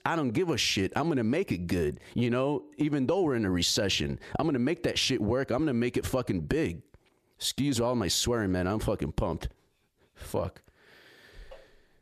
i don't give a shit i'm gonna make it good you know even though we're in a recession i'm gonna make that shit work i'm gonna make it fucking big excuse all my swearing man i'm fucking pumped fuck